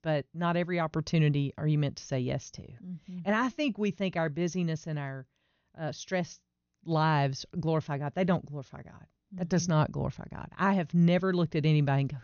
but not every opportunity are you meant to say yes to. Mm-hmm. And I think we think our busyness and our uh, stressed lives glorify God. They don't glorify God that does not glorify god i have never looked at anybody and go